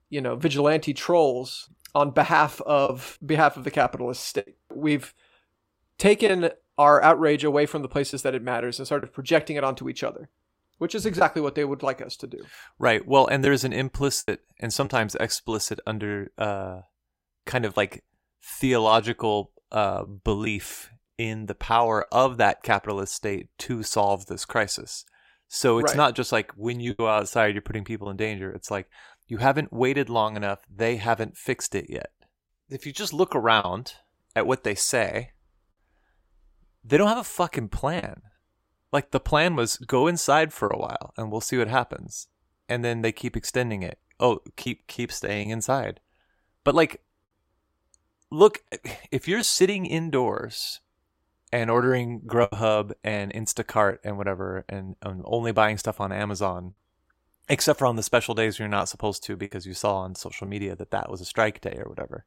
you know, vigilante trolls on behalf of behalf of the capitalist state. We've taken our outrage away from the places that it matters and started projecting it onto each other, which is exactly what they would like us to do. Right. Well, and there is an implicit and sometimes explicit under uh, kind of like theological uh, belief in the power of that capitalist state to solve this crisis. So it's right. not just like when you go outside you're putting people in danger. It's like you haven't waited long enough. They haven't fixed it yet. If you just look around at what they say, they don't have a fucking plan. Like the plan was go inside for a while and we'll see what happens. And then they keep extending it. Oh, keep keep staying inside. But like look if you're sitting indoors and ordering Grubhub and Instacart and whatever, and, and only buying stuff on Amazon, except for on the special days you're not supposed to because you saw on social media that that was a strike day or whatever.